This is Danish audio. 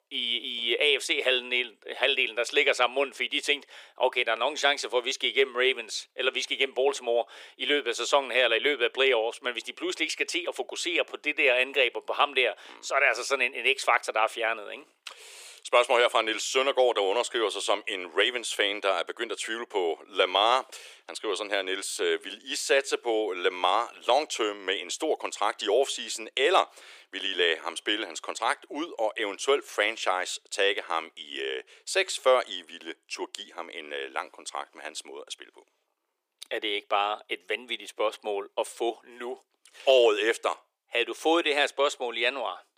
i, i AFC-halvdelen, der slikker sig mund munden, fordi de tænkte, okay, der er nogen chance for, at vi skal igennem Ravens, eller vi skal igennem Baltimore i løbet af sæsonen her, eller i løbet af playoffs. Men hvis de pludselig ikke skal til at fokusere på det der angreb og på ham der, mm. så er det altså sådan en, en x-faktor, der er fjernet, ikke? Spørgsmål her fra Nils Søndergaard, der underskriver sig som en Ravens-fan, der er begyndt at tvivle på Lamar. Han skriver sådan her, Nils: vil I satse på Lamar long term med en stor kontrakt i offseason, eller vil I lade ham spille hans kontrakt ud og eventuelt franchise tage ham i øh, seks før I ville turde give ham en øh, lang kontrakt med hans måde at spille på? Er det ikke bare et vanvittigt spørgsmål at få nu? Året efter havde du fået det her spørgsmål i januar,